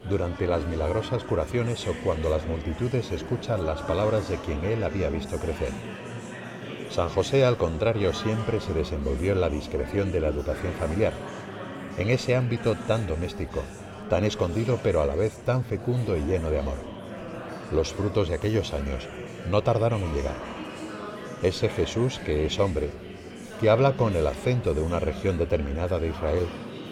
durante las milagrosas curaciones o cuando las multitudes escuchan las palabras de quien él había visto crecer. San José, al contrario, siempre se desenvolvió en la discreción de la educación familiar, en ese ámbito tan doméstico, tan escondido, pero a la vez tan fecundo y lleno de amor. Los frutos de aquellos años no tardaron en llegar. Ese Jesús, que es hombre, que habla con el acento de una región determinada de Israel,